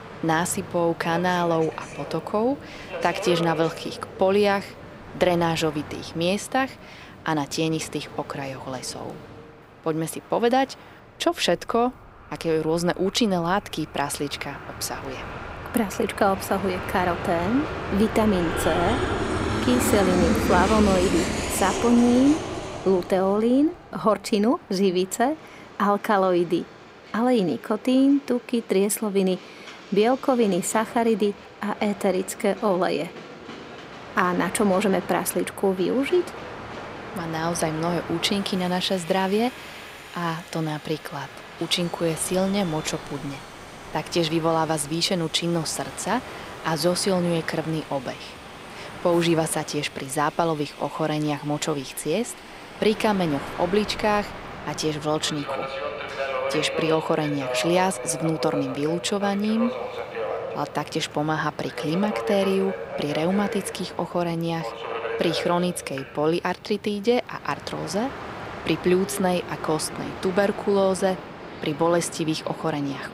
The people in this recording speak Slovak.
násypov, kanálov a potokov, taktiež na veľkých poliach, drenážovitých miestach a na tienistých okrajoch lesov. Poďme si povedať, čo všetko aké rôzne účinné látky praslička obsahuje. Praslička obsahuje karotén, vitamín C, kyseliny, flavonoidy, saponín, luteolín, horčinu, živice, alkaloidy, ale i nikotín, tuky, triesloviny, bielkoviny, sacharidy a eterické oleje. A na čo môžeme prasličku využiť? Má naozaj mnohé účinky na naše zdravie, a to napríklad účinkuje silne močopudne. Taktiež vyvoláva zvýšenú činnosť srdca a zosilňuje krvný obeh. Používa sa tiež pri zápalových ochoreniach močových ciest, pri kameňoch v obličkách a tiež v ločníku. Tiež pri ochoreniach žliaz s vnútorným vylúčovaním, ale taktiež pomáha pri klimaktériu, pri reumatických ochoreniach, pri chronickej polyartritíde a artróze, pri plúcnej a kostnej tuberkulóze, pri bolestivých ochoreniach